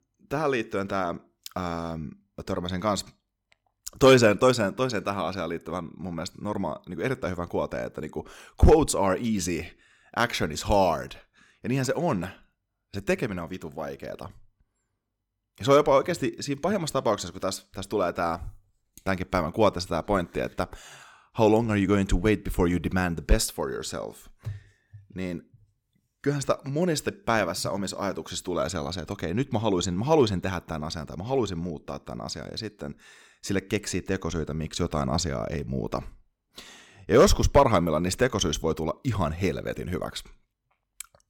tähän, liittyen tämä, törmäsen kanssa, Toiseen, toiseen, toiseen tähän asiaan liittyvän mun mielestä norma niin erittäin hyvän kuoteen, että niin kuin quotes are easy, action is hard. Ja niinhän se on. Se tekeminen on vitun vaikeeta. Ja se on jopa oikeasti siinä pahimmassa tapauksessa, kun tässä, tässä tulee tämä, tämänkin päivän kuotessa tämä pointti, että how long are you going to wait before you demand the best for yourself? Niin kyllähän sitä monesti päivässä omissa ajatuksissa tulee sellaisia, että okei, nyt mä haluaisin, mä haluaisin, tehdä tämän asian tai mä haluaisin muuttaa tämän asian ja sitten sille keksii tekosyitä, miksi jotain asiaa ei muuta. Ja joskus parhaimmillaan niistä tekosyistä voi tulla ihan helvetin hyväksi.